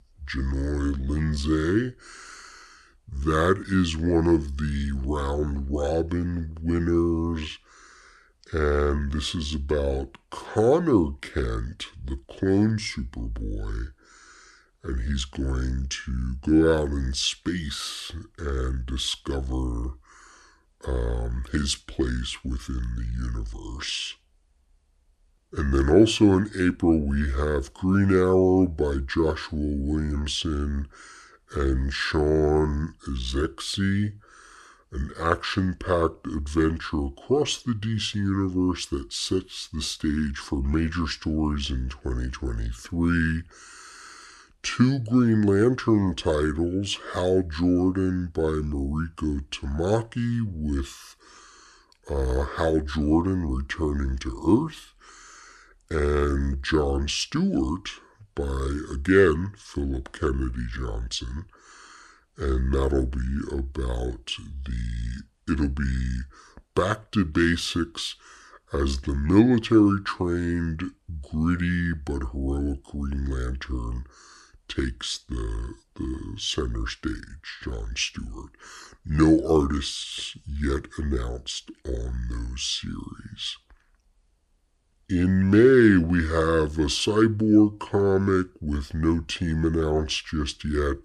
Janoy Lindsay. That is one of the round robin winners, and this is about Connor Kent, the clone Superboy and he's going to go out in space and discover um, his place within the universe and then also in april we have green arrow by joshua williamson and sean Zexie, an action-packed adventure across the dc universe that sets the stage for major stories in 2023 two green lantern titles hal jordan by mariko tamaki with uh, hal jordan returning to earth and john stewart by again, Philip Kennedy Johnson. And that'll be about the it'll be back to basics as the military-trained, gritty but heroic Green Lantern takes the the center stage, Jon Stewart. No artists yet announced on those series. In May, we have a cyborg comic with no team announced just yet,